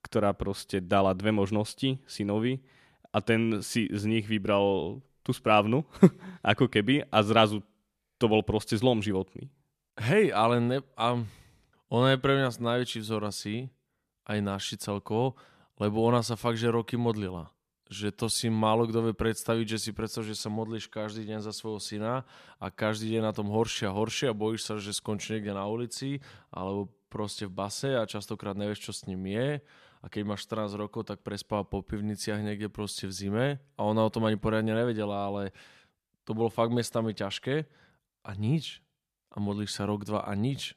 ktorá proste dala dve možnosti synovi a ten si z nich vybral správnu, ako keby a zrazu to bol proste zlom životný. Hej, ale ne, a ona je pre mňa najväčší vzor asi, aj naši celkovo, lebo ona sa fakt, že roky modlila. Že to si málo kto vie predstaviť, že si predstav, že sa modlíš každý deň za svojho syna a každý deň je na tom horšie a horšie a boíš sa, že skončí niekde na ulici alebo proste v base a častokrát nevieš, čo s ním je a keď máš 14 rokov, tak prespáva po pivniciach niekde proste v zime a ona o tom ani poriadne nevedela, ale to bolo fakt miestami ťažké a nič, a modlíš sa rok, dva a nič,